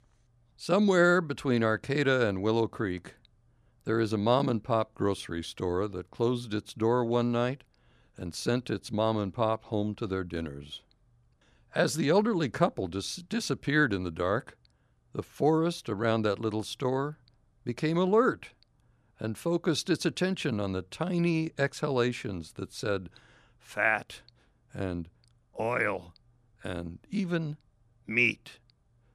Somewhere between Arcata and Willow Creek, there is a mom and pop grocery store that closed its door one night and sent its mom and pop home to their dinners. As the elderly couple dis- disappeared in the dark, the forest around that little store became alert and focused its attention on the tiny exhalations that said fat and oil and even. Meat